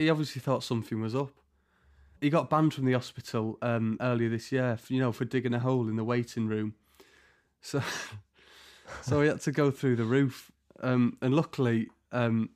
obviously thought something was up. He got banned from the hospital um, earlier this year, you know, for digging a hole in the waiting room. So, so he had to go through the roof, um, and luckily. Um,